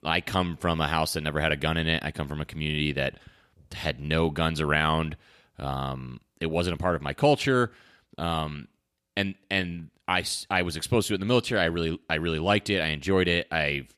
I come from a house that never had a gun in it. I come from a community that had no guns around. Um, it wasn't a part of my culture, um, and and. I, I was exposed to it in the military i really I really liked it. I enjoyed it. I